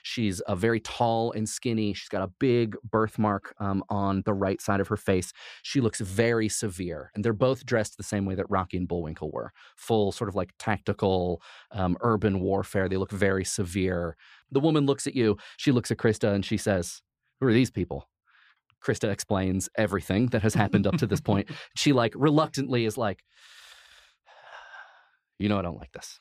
She's a very tall and skinny. She's got a big birthmark um, on the right side of her face. She looks very severe. And they're both dressed the same way that Rocky and Bullwinkle were—full sort of like tactical um, urban warfare. They look very severe. The woman looks at you. She looks at Krista, and she says who are these people krista explains everything that has happened up to this point she like reluctantly is like you know i don't like this